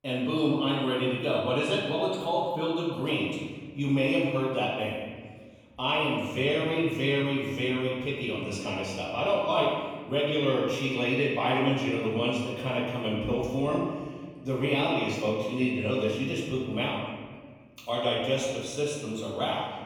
and boom, I'm ready to go. What is it? Well, it's called Filled of Greens. You may have heard that name. I am very, very, very picky on this kind of stuff. I don't like regular chelated vitamins, you know, the ones that kind of come in pill form. The reality is, folks, you need to know this. You just poop them out. Our digestive systems are racked.